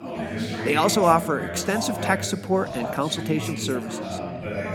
They also offer extensive tech support and consultation services.